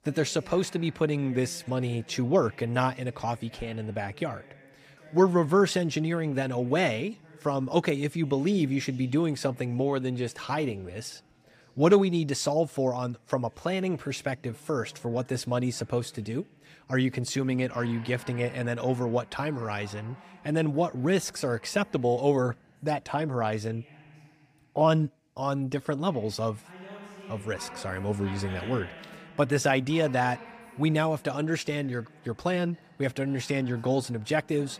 that they're supposed to be putting this money to work and not in a coffee can in the backyard. We're reverse engineering then away from, okay, if you believe you should be doing something more than just hiding this. What do we need to solve for on from a planning perspective first for what this money is supposed to do? Are you consuming it? Are you gifting it? And then over what time horizon? And then what risks are acceptable over that time horizon on on different levels of of risk? Sorry, I'm overusing that word. But this idea that we now have to understand your your plan, we have to understand your goals and objectives,